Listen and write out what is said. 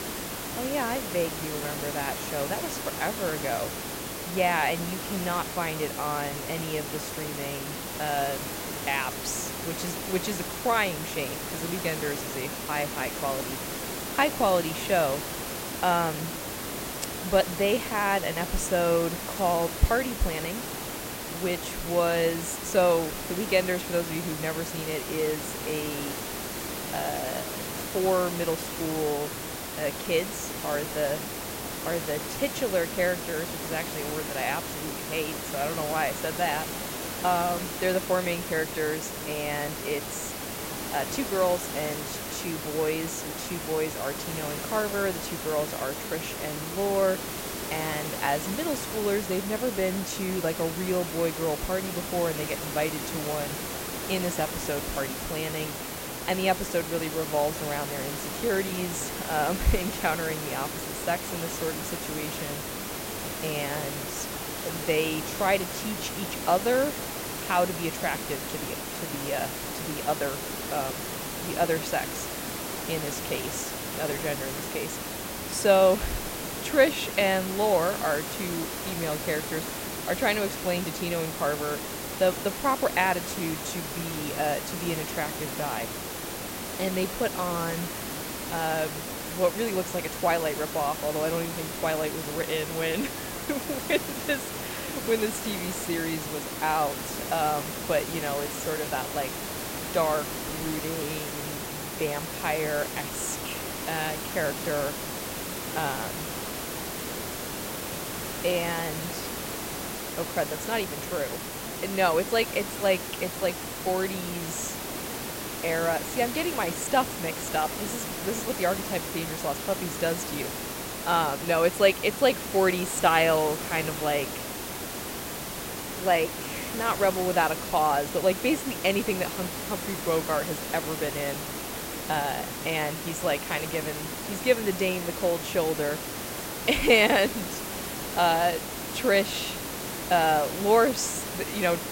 Oh yeah, I vaguely remember that show. That was forever ago. Yeah, and you cannot find it on any of the streaming uh, apps, which is which is a crying shame because The Weekenders is a high high quality, high quality show. Um, but they had an episode called Party Planning, which was so The Weekenders for those of you who've never seen it is a uh, four middle school uh, kids are the are the titular characters which is actually a word that i absolutely hate so i don't know why i said that um, they're the four main characters and it's uh, two girls and two boys so the two boys are tino and carver the two girls are trish and lore and as middle schoolers they've never been to like a real boy girl party before and they get invited to one in this episode party planning and the episode really revolves around their insecurities, um, encountering the opposite sex in this sort of situation, and they try to teach each other how to be attractive to the to the uh, to the other um, the other sex, in this case, other gender in this case. So Trish and Lore, our two female characters, are trying to explain to Tino and Carver the the proper attitude to be uh, to be an attractive guy. And they put on, um, what really looks like a Twilight ripoff. Although I don't even think Twilight was written when, when this, when this TV series was out. Um, but you know it's sort of that like, dark, brooding vampire esque uh, character. Um. And, oh, crud! That's not even true. No, it's like it's like it's like forties. Era. see I'm getting my stuff mixed up. this is this is what the archetype of dangerous lost puppies does to you. Um, no, it's like it's like 40 style kind of like like not rebel without a cause, but like basically anything that hum- Humphrey Bogart has ever been in uh, and he's like kind of given he's given the dame the cold shoulder and uh, Trish uh, Loris, you know